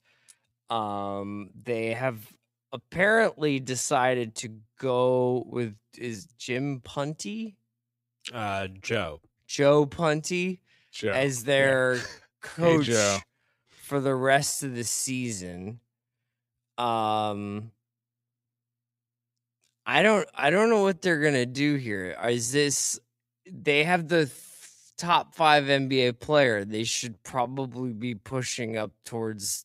Um they have apparently decided to go with is Jim Punty? Uh Joe. Joe Puntie as their yeah. coach hey, for the rest of the season. Um I don't I don't know what they're going to do here. Is this they have the th- top 5 NBA player. They should probably be pushing up towards